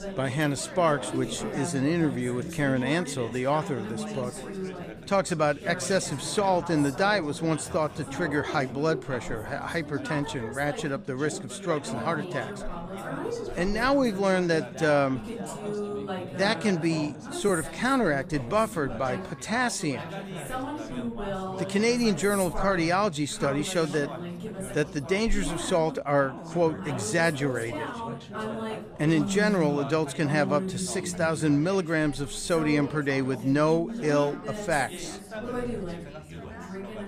by Hannah Sparks, which is an interview with Karen Ansell, the author of this book, talks about excessive salt in the diet was once thought to trigger high blood pressure, hypertension, ratchet up the risk of strokes and heart attacks, and now we've learned that um, that can be sort of counteracted, buffered by potassium. The Canadian Journal of Cardiology study showed that. That the dangers of salt are, quote, exaggerated. And in general, adults can have up to 6,000 milligrams of sodium per day with no ill effects.